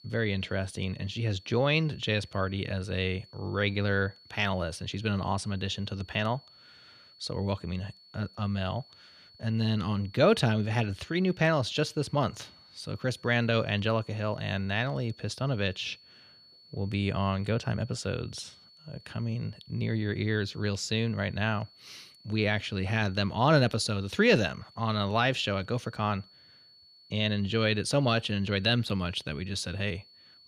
very interesting, and she has joined JS Party as a regular panelist, and she's been an awesome addition to the panel. So we're welcoming Amel, and then on Go Time, we've had three new panelists just this month so chris brando angelica hill and natalie pistonovich will be on gotime episodes uh, coming near your ears real soon right now we actually had them on an episode the three of them on a live show at gophercon and enjoyed it so much and enjoyed them so much that we just said hey